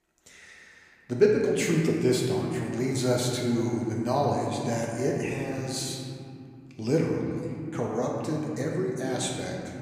The biblical truth of this doctrine leads us to the knowledge that it has literally corrupted every aspect